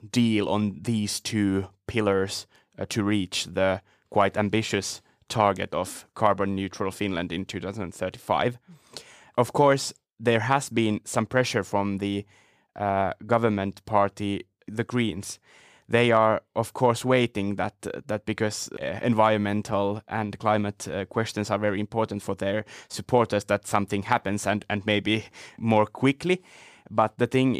deal on these two pillars uh, to reach the quite ambitious target of carbon neutral Finland in 2035. Of course, there has been some pressure from the uh, government party, the Greens they are of course waiting that that because uh, environmental and climate uh, questions are very important for their supporters that something happens and and maybe more quickly but the thing